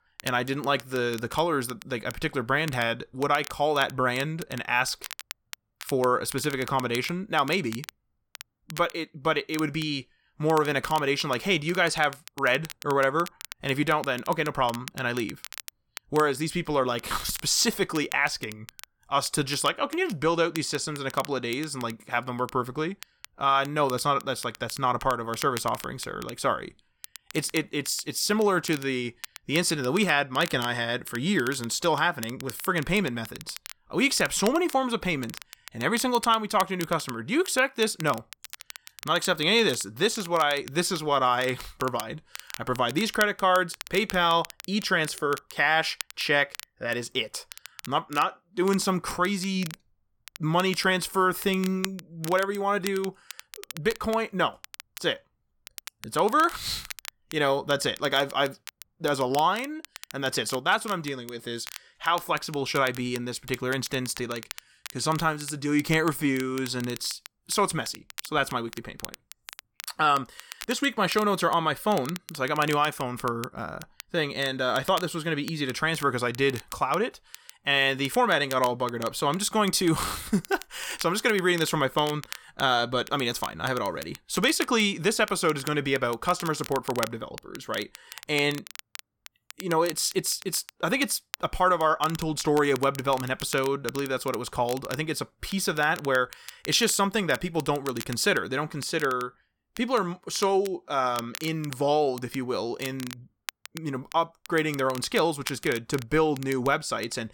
and I didn't like the the colors that like, a particular brand had, would I call that brand and ask? For a specific accommodation? Now maybe. But it but it would be more of an accommodation like, hey, do you guys have red or whatever? And if you don't, then okay, no problem, and I leave. Whereas these people are like specifically asking us to just like, oh, can you just build out these systems in a couple of days and like have them work perfectly? Uh no, that's not that's like that's not a part of our service offering, sir. Like, sorry. It's it, it's it's similar to the the incident that we had, Mike and I had, for years and still happening, with friggin' payment methods. We accept so many forms of payment and every single time we talk to a new customer, do you accept this? No. I'm not accepting any of this. This is what I this is what I provide. I provide these credit cards, PayPal, e-transfer, cash, check, that is it. I'm not not doing some crazy money transfer thing, whatever you want to do, Bitcoin? No, that's it. It's over. You know, that's it. Like I've I've there's a line and that's it. So that's what I'm dealing with is how flexible should I be in this particular instance to like because sometimes it's a deal you can't refuse and it's so it's messy so that's my weekly pain point um, this week my show notes are on my phone so i got my new iphone for uh, thing and uh, i thought this was going to be easy to transfer because i did cloud it and the formatting got all buggered up so i'm just going to so i'm just going to be reading this from my phone uh, but i mean it's fine i have it already so basically this episode is going to be about customer support for web developers right and You know, it's it's it's. I think it's a part of our untold story of web development episode. I believe that's what it was called. I think it's a piece of that where it's just something that people don't really consider. They don't consider people are so um, involved, if you will, in you know upgrading their own skills, which is good to build new websites and